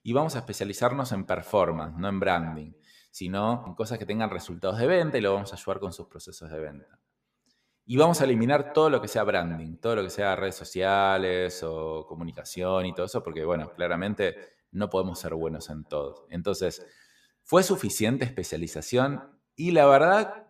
y vamos a especializarnos en performance, no en branding, sino en cosas que tengan resultados de venta y lo vamos a ayudar con sus procesos de venta. Y vamos a eliminar todo lo que sea branding, todo lo que sea redes sociales o comunicación y todo eso, porque bueno, claramente no podemos ser buenos en todo. Entonces, fue suficiente especialización y la verdad